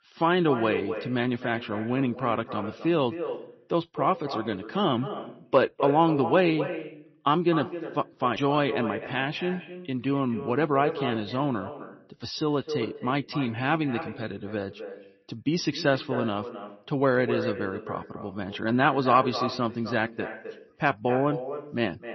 find a way to manufacture a winning product on the field those profits are gonna come but along the way i'm gonna f- find joy and my passion in doing whatever i can as owner to facilitate my team having the competitive edge to be successful enough to where it is a very profitable venture and that was obviously something zach that pat bolin man